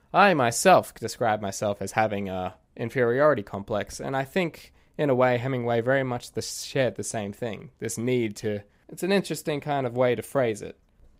i myself describe myself as having a inferiority complex and i think in a way hemingway very much the- shared the same thing this need to it's an interesting kind of way to phrase it